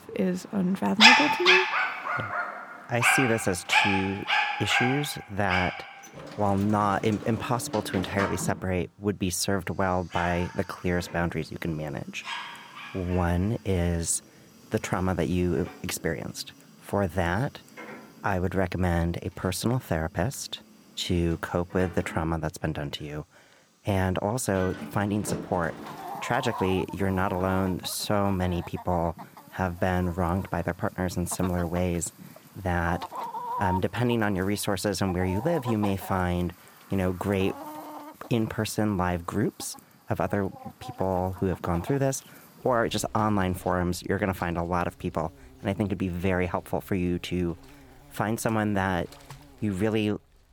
is unfathomable to me yeah i see this as two issues that while not impossible to entirely separate would be served well by the clearest boundaries you can manage one is the trauma that you experienced for that i would recommend a personal therapist to cope with the trauma that's been done to you and also finding support tragically you're not alone so many people have been wronged by their partners in similar ways that um, depending on your resources and where you live, you may find, you know, great in person live groups of other people who have gone through this or just online forums. You're going to find a lot of people. And I think it'd be very helpful for you to find someone that you really,